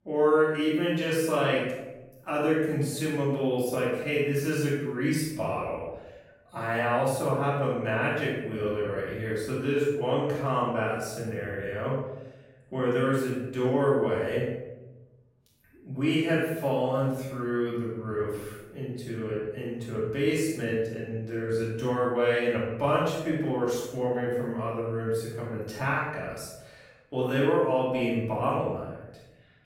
or even just like other consumables like hey this is a grease bottle i also have a magic wielder right here so there's one combat scenario where there was a doorway we had fallen through the roof into a, into a basement and there was a doorway and a bunch of people were swarming from other rooms to come attack us well they were all being bottlenecked